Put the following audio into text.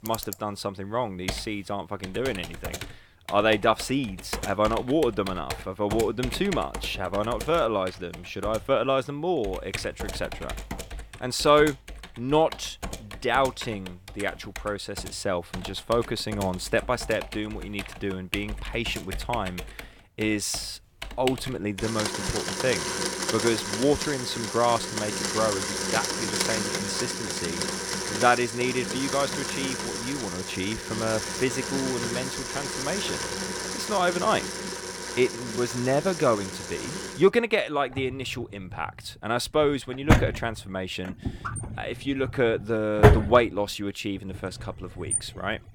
must have done something wrong. These seeds aren't fucking doing anything. Are they duff seeds? Have I not watered them enough? Have I watered them too much? Have I not fertilised them? Should I fertilise them more, etc., etc.?" And so, not doubting the actual process itself, and just focusing on step by step, doing what you need to do, and being patient with time, is ultimately the most important thing. Because watering some grass to make it grow is exactly the same consistency that is needed for you guys to achieve what you want to achieve from a physical and mental transformation. It's not overnight, it was never going to be. You're going to get like the initial impact. And I suppose when you look at a transformation, if you look at the, the weight loss you achieve in the first couple of weeks, right,